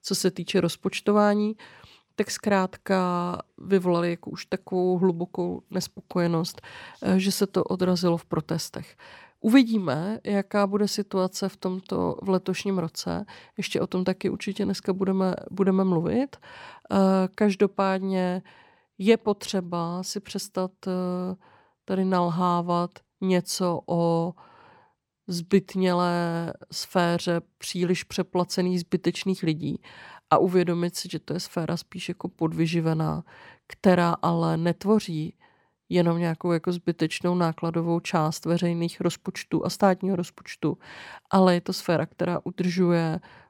co se týče rozpočtování, tak zkrátka vyvolali jako už takovou hlubokou nespokojenost, že se to odrazilo v protestech. Uvidíme, jaká bude situace v tomto v letošním roce. Ještě o tom taky určitě dneska budeme, budeme mluvit. Každopádně je potřeba si přestat tady nalhávat něco o Zbytnělé sféře příliš přeplacených zbytečných lidí a uvědomit si, že to je sféra spíš jako podvyživená, která ale netvoří jenom nějakou jako zbytečnou nákladovou část veřejných rozpočtů a státního rozpočtu, ale je to sféra, která udržuje